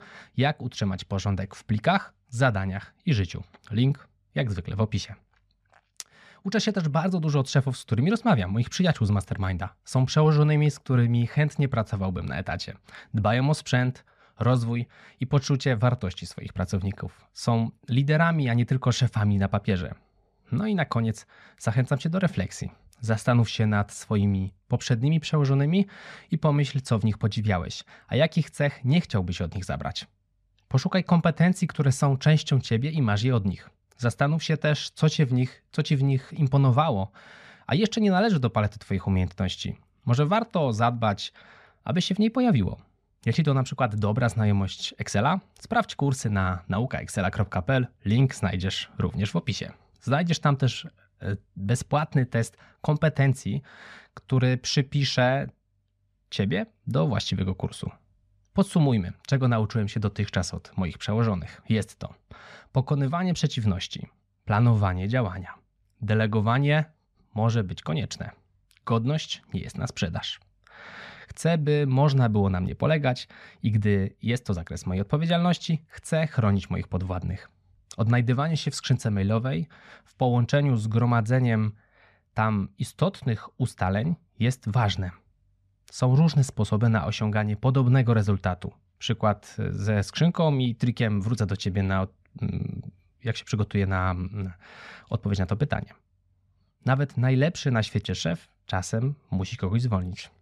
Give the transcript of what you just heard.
jak utrzymać Trzymać porządek w plikach, zadaniach i życiu. Link jak zwykle w opisie. Uczę się też bardzo dużo od szefów, z którymi rozmawiam, moich przyjaciół z masterminda. Są przełożonymi, z którymi chętnie pracowałbym na etacie. Dbają o sprzęt, rozwój i poczucie wartości swoich pracowników. Są liderami, a nie tylko szefami na papierze. No i na koniec zachęcam cię do refleksji. Zastanów się nad swoimi poprzednimi przełożonymi i pomyśl, co w nich podziwiałeś, a jakich cech nie chciałbyś od nich zabrać. Poszukaj kompetencji, które są częścią ciebie i masz je od nich. Zastanów się też, co, cię w nich, co ci w nich imponowało, a jeszcze nie należy do palety Twoich umiejętności. Może warto zadbać, aby się w niej pojawiło. Jeśli to na przykład dobra znajomość Excela, sprawdź kursy na naukaexcela.pl. Link znajdziesz również w opisie. Znajdziesz tam też bezpłatny test kompetencji, który przypisze ciebie do właściwego kursu. Podsumujmy, czego nauczyłem się dotychczas od moich przełożonych: jest to: pokonywanie przeciwności, planowanie działania, delegowanie może być konieczne, godność nie jest na sprzedaż. Chcę, by można było na mnie polegać i gdy jest to zakres mojej odpowiedzialności, chcę chronić moich podwładnych. Odnajdywanie się w skrzynce mailowej w połączeniu z gromadzeniem tam istotnych ustaleń jest ważne. Są różne sposoby na osiąganie podobnego rezultatu. Przykład ze skrzynką i trikiem wrócę do ciebie, na, jak się przygotuje na, na odpowiedź na to pytanie. Nawet najlepszy na świecie szef czasem musi kogoś zwolnić.